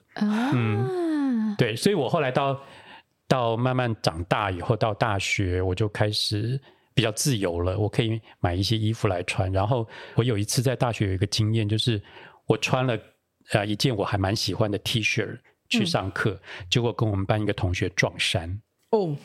、啊。嗯，对，所以我后来到。到慢慢长大以后，到大学我就开始比较自由了。我可以买一些衣服来穿。然后我有一次在大学有一个经验，就是我穿了、呃、一件我还蛮喜欢的 T 恤去上课、嗯，结果跟我们班一个同学撞衫哦